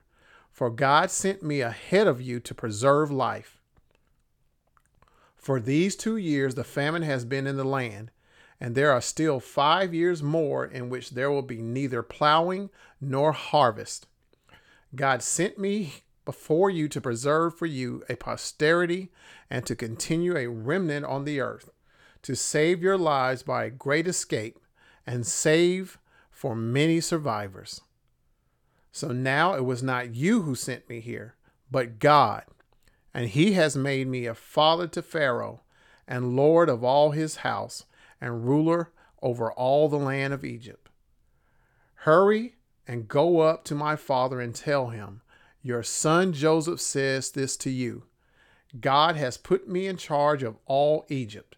for God sent me ahead of you to preserve life. For these two years the famine has been in the land, and there are still five years more in which there will be neither plowing nor harvest. God sent me before you to preserve for you a posterity and to continue a remnant on the earth, to save your lives by a great escape and save for many survivors. So now it was not you who sent me here, but God, and He has made me a father to Pharaoh and Lord of all his house and ruler over all the land of Egypt. Hurry. And go up to my father and tell him, Your son Joseph says this to you God has put me in charge of all Egypt.